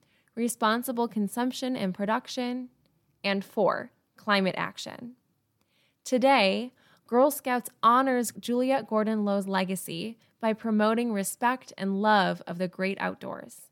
responsible consumption and production, and four, climate action. Today, Girl Scouts honors Juliet Gordon Lowe's legacy by promoting respect and love of the great outdoors.